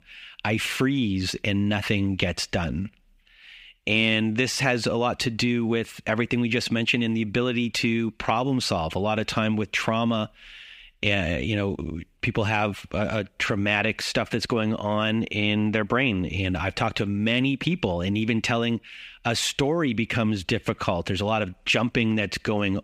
I freeze and nothing gets done. And this has a lot to do with everything we just mentioned in the ability to problem solve a lot of time with trauma yeah uh, you know people have a uh, traumatic stuff that's going on in their brain, and I've talked to many people and even telling a story becomes difficult There's a lot of jumping that's going